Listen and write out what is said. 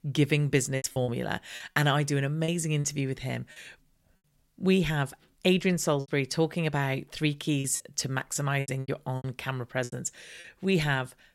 giving business formula. And I do an amazing interview with him. We have Adrian Salisbury talking about three keys to maximising your on-camera presence. We have